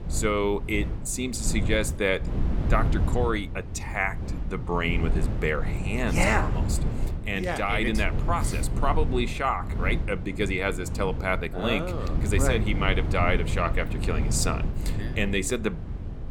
So it seems to suggest that Dr. Corey attacked the brain with his bare hands yeah. almost and yeah, died and in that process. Probably shock, right? Because he has this telepathic link because oh, they right. said he might have died of shock after killing his son. Yeah. And they said the